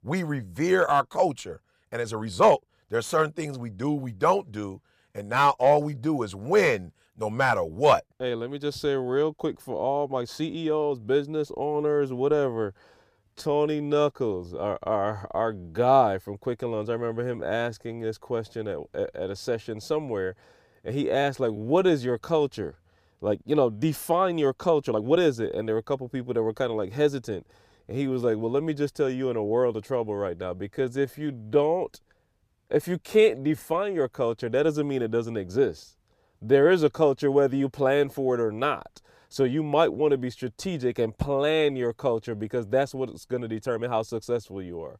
We revere our culture. And as a result, there are certain things we do, we don't do and now all we do is win no matter what. hey let me just say real quick for all my ceos business owners whatever tony knuckles our, our, our guy from quick loans i remember him asking this question at, at, at a session somewhere and he asked like what is your culture like you know define your culture like what is it and there were a couple of people that were kind of like hesitant and he was like well let me just tell you in a world of trouble right now because if you don't. If you can't define your culture, that doesn't mean it doesn't exist. There is a culture whether you plan for it or not. So you might want to be strategic and plan your culture because that's what's going to determine how successful you are.